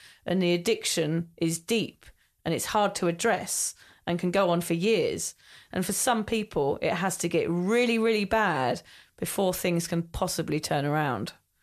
and the addiction is deep and it's hard to address and can go on for years. And for some people, it has to get really, really bad before things can possibly turn around.